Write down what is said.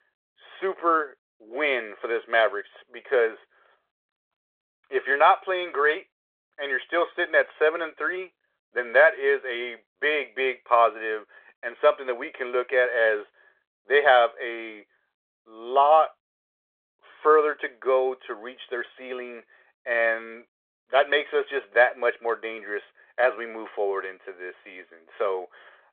super. Win for this Mavericks because if you're not playing great and you're still sitting at seven and three, then that is a big, big positive and something that we can look at as they have a lot further to go to reach their ceiling, and that makes us just that much more dangerous as we move forward into this season. So,